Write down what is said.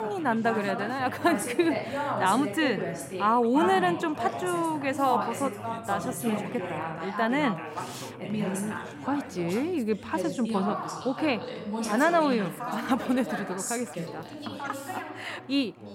난다 그래야 되나 약간 그 아무튼 아 오늘은 좀 팥죽에서 벗어나셨으면 좋겠다 일단은 뭐 뭐가 있지 이게 팥에 서좀 벗어 오케이 바나나 우유 하나 보내드리도록 하겠습니다. 이